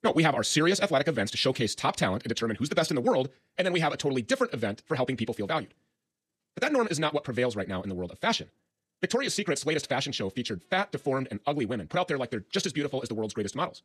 No, we have our serious athletic events to showcase top talent and determine who's the best in the world, and then we have a totally different event for helping people feel valued. But that norm is not what prevails right now in the world of fashion. Victoria's Secret's latest fashion show featured fat, deformed, and ugly women put out there like they're just as beautiful as the world's greatest models.